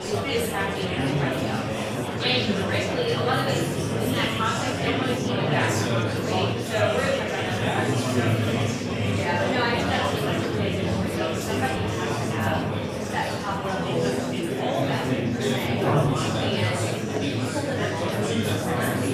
is impacting everybody else. And yep. frankly, a lot of us in that context don't want to be the bad guy, mm-hmm. right? So we're going to talk about that in a second. So, yeah, but no, I think that's a, that's a really good point. I mean, somebody has to have that top level view, as we were saying and the people that are doing the work